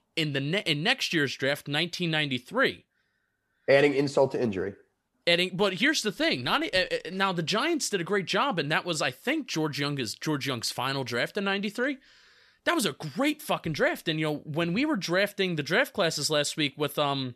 in the ne- in next year's draft nineteen ninety three. Adding insult to injury. Adding but here's the thing not, uh, now the Giants did a great job and that was I think George Young's George Young's final draft in ninety three. That was a great fucking draft and you know when we were drafting the draft classes last week with um.